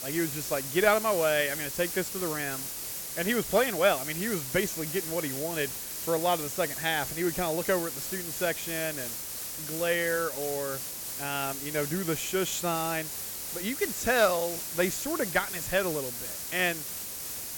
Like he was just like, get out of my way, I'm gonna take this to the rim. And he was playing well. I mean, he was basically getting what he wanted for a lot of the second half, and he would kind of look over at the student section and glare or um, you know, do the shush sign. But you could tell they sort of got in his head a little bit, and